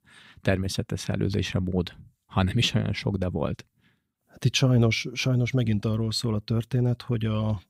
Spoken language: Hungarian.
természetes szellőzésre mód ha nem is olyan sok, de volt. Hát itt sajnos, sajnos megint arról szól a történet, hogy a,